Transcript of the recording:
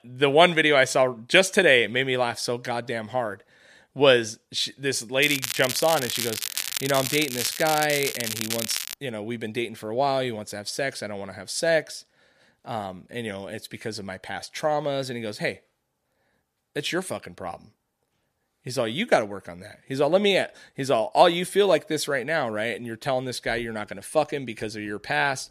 the one video I saw just today, it made me laugh so goddamn hard. Was she, this lady jumps on and she goes, you know, I'm dating this guy, and he wants, you know, we've been dating for a while. He wants to have sex. I don't want to have sex. Um, and you know, it's because of my past traumas. And he goes, hey, it's your fucking problem. He's all, you got to work on that. He's all, let me, add. he's all, all oh, you feel like this right now, right? And you're telling this guy you're not going to fuck him because of your past.